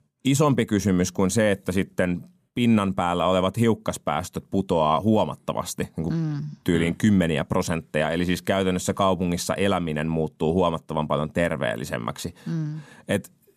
isompi kysymys kuin se, että sitten pinnan päällä olevat hiukkaspäästöt putoaa huomattavasti, niin mm. tyyliin mm. kymmeniä prosentteja. Eli siis käytännössä kaupungissa eläminen muuttuu huomattavan paljon terveellisemmäksi. Mm. Et,